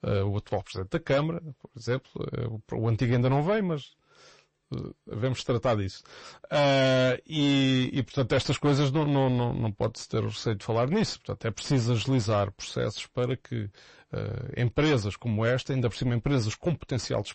o atual Presidente da Câmara, por exemplo, uh, o antigo ainda não veio, mas devemos uh, tratar disso. Uh, e, e, portanto, estas coisas não, não não não pode-se ter receio de falar nisso, portanto, é preciso agilizar processos para que uh, empresas como esta, ainda por cima, empresas com potencial de